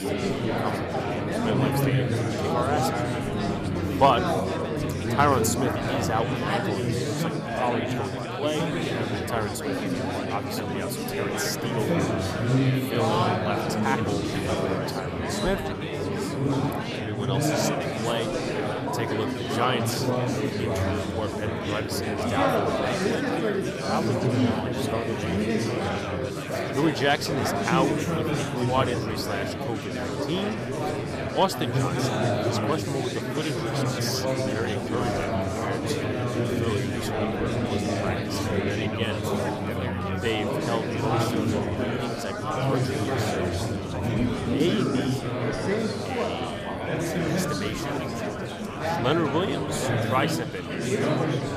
going to come into MetLife Stadium. They're going to kick our ass this week. But Tyron Smith is out with an ankle injury. It looks like Pollard's going to play. Tyron Smith obviously going to be out, so Terrence Steele will fill in a left tackle for Tyron Smith. Everyone else is set to play. Take a look at the Giants' injury report. Ben Bredesen is doubtful with an ankle injury. He probably would not have started anyway. Adore Jackson is out with a quad injury slash COVID 19. Austin Johnson is questionable with a foot injury, so that's very encouraging compared to earlier this week where he wasn't practicing but then again they've held most of their meetings i believe virtually so it may be a estimation Leonard Williams tricep injury